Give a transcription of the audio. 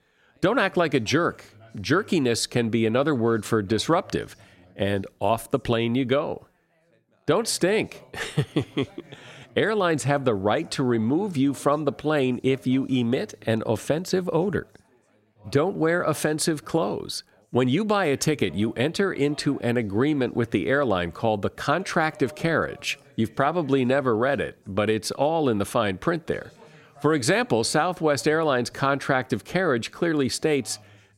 Don't act like a jerk. Jerkiness can be another word for disruptive and off the plane you go. Don't stink. Airlines have the right to remove you from the plane if you emit an offensive odor. Don't wear offensive clothes. When you buy a ticket, you enter into an agreement with the airline called the Contract of Carriage. You've probably never read it, but it's all in the fine print there. For example, Southwest Airlines' Contract of Carriage clearly states